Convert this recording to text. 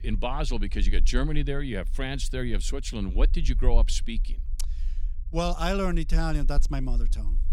in Basel, because you got Germany there, you have France there, you have Switzerland, what did you grow up speaking? Well, I learned Italian. That's my mother tongue.